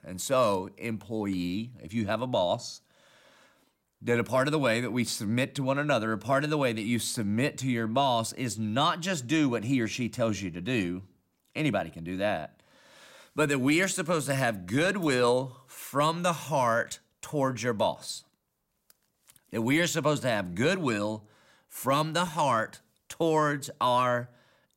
And so employee, if you have a boss, that a part of the way that we submit to one another a part of the way that you submit to your boss is not just do what he or she tells you to do anybody can do that but that we are supposed to have goodwill from the heart towards your boss that we are supposed to have goodwill from the heart towards our